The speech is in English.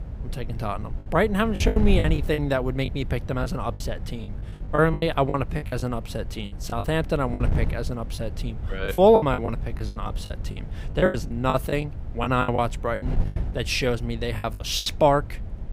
i'm taking tottenham brighton haven't shown me anything that would make me pick them as an upset team burnley i want to pick as an upset team southampton i want to pick as an upset team right. fulham i want to pick as an upset team there is nothing. When I watch Brighton, that shows me they have a spark